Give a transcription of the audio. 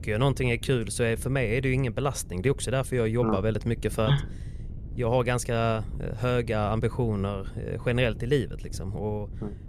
jag någonting är kul så är det för mig är det ju ingen belastning, det är också därför jag jobbar väldigt mycket för att jag har ganska höga ambitioner generellt i livet liksom. Och